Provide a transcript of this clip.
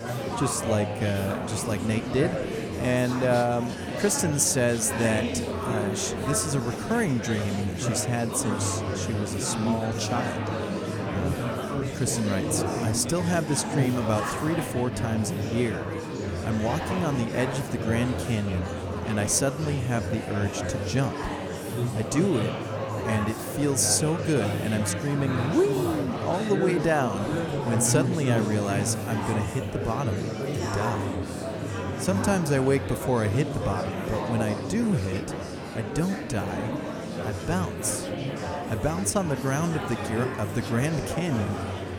just like, uh, just like Nate did. And um, Kristen says that uh, she, this is a recurring dream that she's had since she was a small child. Um, Kristen writes, "I still have this dream about three to four times a year. I'm walking on the edge of the Grand Canyon and i suddenly have the urge to jump i do it and it feels so good and i'm screaming wee all the way down when suddenly i realize i'm going to hit the bottom and die sometimes i wake before i hit the bottom but when i do hit i don't die i bounce i bounce on the ground of the, gear, of the grand canyon